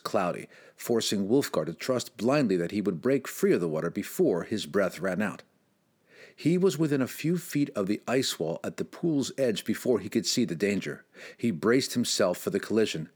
cloudy, forcing Wolfgar to trust blindly that he would break free of the water before his breath ran out. He was within a few feet of the ice wall at the pool's edge before he could see the danger. He braced himself for the collision,